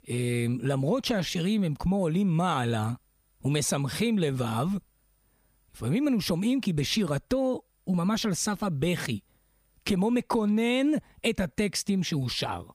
למרות שהשירים הם כמו עולים מעלה ומשמחים לבב, לפעמים אנו שומעים כי בשירתו הוא ממש על סף הבכי, כמו מקונן את הטקסטים שהוא שר.